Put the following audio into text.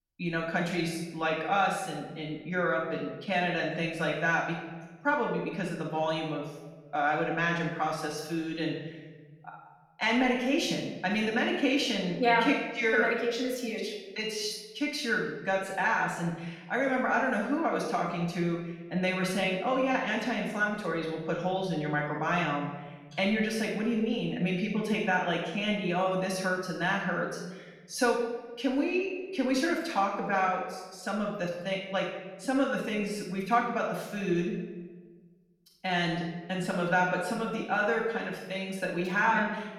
you know countries like us and in Europe and Canada and things like that. Be- probably because of the volume of uh, I would imagine processed food and. And medication. I mean, the medication yeah, kicks your the medication is huge. It's kicks your guts ass. And I remember I don't know who I was talking to, and they were saying, Oh yeah, anti-inflammatories will put holes in your microbiome. And you're just like, what do you mean? I mean, people take that like candy, oh, this hurts and that hurts. So can we can we sort of talk about some of the thing like some of the things we've talked about the food and and some of that but some of the other kind of things that we have yeah.